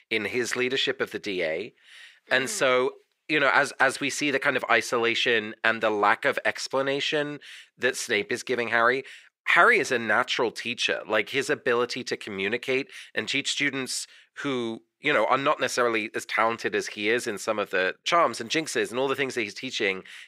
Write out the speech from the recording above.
in his leadership of the DA. And mm. so, you know, as as we see the kind of isolation and the lack of explanation that Snape is giving Harry, Harry is a natural teacher. Like his ability to communicate and teach students who, you know, are not necessarily as talented as he is in some of the charms and jinxes and all the things that he's teaching,